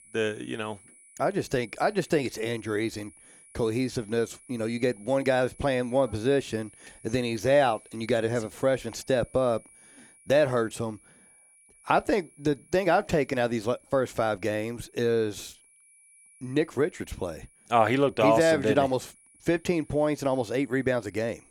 the you know. I just think I just think it's injuries and. Cohesiveness. You know, you get one guy that's playing one position and then he's out, and you got to have a fresh and step up. That hurts him. I think the thing I've taken out of these first five games is Nick Richards' play. Oh, he looked he's awesome. He's averaged didn't he? almost 15 points and almost eight rebounds a game.